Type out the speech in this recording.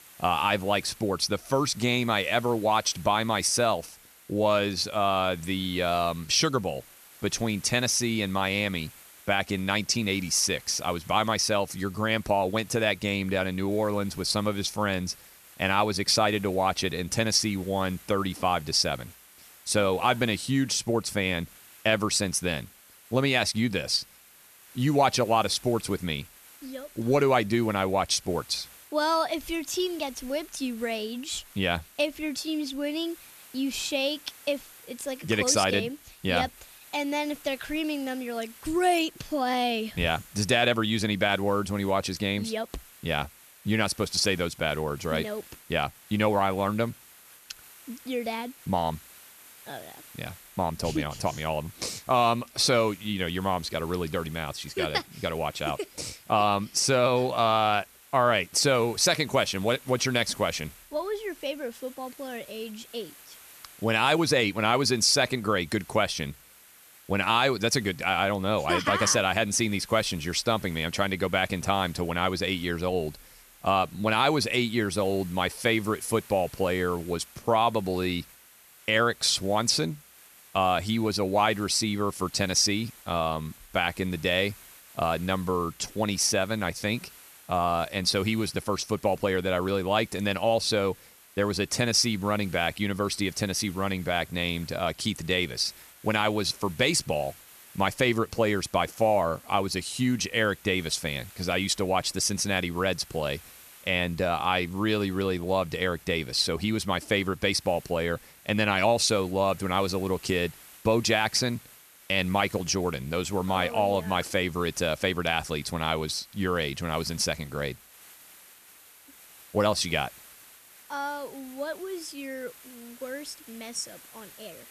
uh, I've liked sports. The first game I ever watched by myself was uh, the um, Sugar Bowl between Tennessee and Miami. Back in nineteen eighty six. I was by myself. Your grandpa went to that game down in New Orleans with some of his friends, and I was excited to watch it, and Tennessee won thirty five to seven. So I've been a huge sports fan ever since then. Let me ask you this. You watch a lot of sports with me. Yep. What do I do when I watch sports? Well, if your team gets whipped, you rage. Yeah. If your team's winning, you shake if it's like a Get close excited. game. Yeah. Yep and then if they're creaming them you're like great play yeah does dad ever use any bad words when he watches games yep yeah you're not supposed to say those bad words right nope yeah you know where i learned them your dad mom oh yeah yeah mom told me all taught me all of them um, so you know your mom's got a really dirty mouth she's got to watch out um, so uh, all right so second question What what's your next question what was your favorite football player at age eight when i was eight when i was in second grade good question when i that's a good i don't know I, like i said i hadn't seen these questions you're stumping me i'm trying to go back in time to when i was eight years old uh, when i was eight years old my favorite football player was probably eric swanson uh, he was a wide receiver for tennessee um, back in the day uh, number 27 i think uh, and so he was the first football player that i really liked and then also there was a Tennessee running back, University of Tennessee running back named uh, Keith Davis. When I was for baseball, my favorite players by far, I was a huge Eric Davis fan cuz I used to watch the Cincinnati Reds play and uh, I really really loved Eric Davis. So he was my favorite baseball player. And then I also loved when I was a little kid, Bo Jackson and Michael Jordan. Those were my oh, yeah. all of my favorite uh, favorite athletes when I was your age when I was in second grade. What else you got? uh